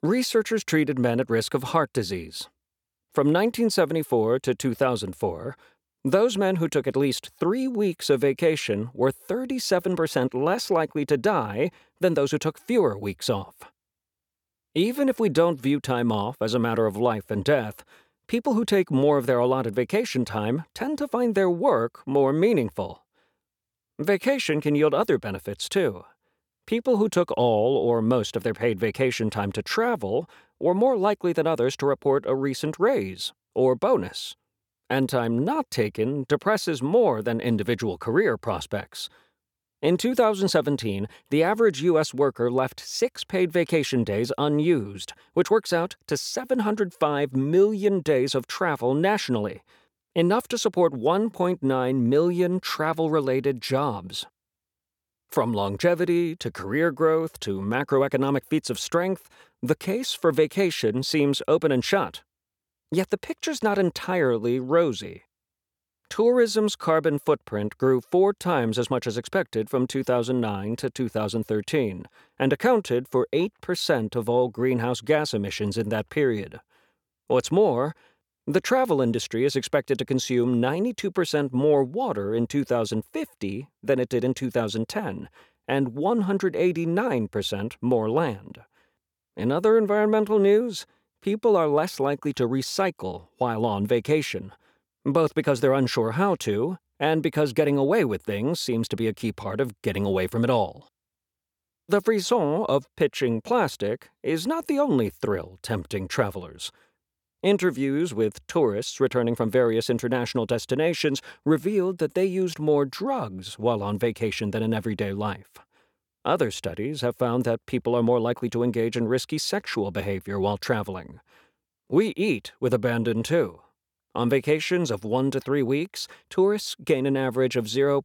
researchers treated men at risk of heart disease from 1974 to 2004 those men who took at least three weeks of vacation were 37% less likely to die than those who took fewer weeks off. Even if we don't view time off as a matter of life and death, people who take more of their allotted vacation time tend to find their work more meaningful. Vacation can yield other benefits, too. People who took all or most of their paid vacation time to travel were more likely than others to report a recent raise or bonus. And time not taken depresses more than individual career prospects. In 2017, the average U.S. worker left six paid vacation days unused, which works out to 705 million days of travel nationally, enough to support 1.9 million travel related jobs. From longevity to career growth to macroeconomic feats of strength, the case for vacation seems open and shut. Yet the picture's not entirely rosy. Tourism's carbon footprint grew four times as much as expected from 2009 to 2013 and accounted for 8% of all greenhouse gas emissions in that period. What's more, the travel industry is expected to consume 92% more water in 2050 than it did in 2010, and 189% more land. In other environmental news, People are less likely to recycle while on vacation, both because they're unsure how to and because getting away with things seems to be a key part of getting away from it all. The frisson of pitching plastic is not the only thrill tempting travelers. Interviews with tourists returning from various international destinations revealed that they used more drugs while on vacation than in everyday life. Other studies have found that people are more likely to engage in risky sexual behavior while traveling. We eat with abandon, too. On vacations of one to three weeks, tourists gain an average of